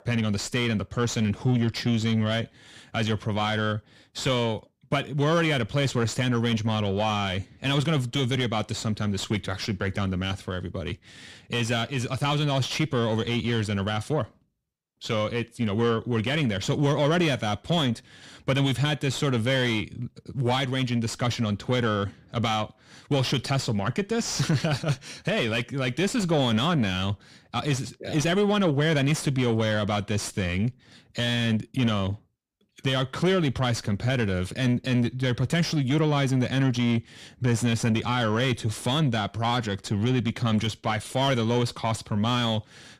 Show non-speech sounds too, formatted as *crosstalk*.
on the state and the person and who you're choosing right as your provider so but we're already at a place where a standard range model Y, and I was gonna do a video about this sometime this week to actually break down the math for everybody, is uh, is thousand dollars cheaper over eight years than a Rav Four, so it's you know we're we're getting there. So we're already at that point. But then we've had this sort of very wide ranging discussion on Twitter about, well, should Tesla market this? *laughs* hey, like like this is going on now. Uh, is yeah. is everyone aware that needs to be aware about this thing, and you know. They are clearly price competitive, and and they're potentially utilizing the energy business and the IRA to fund that project to really become just by far the lowest cost per mile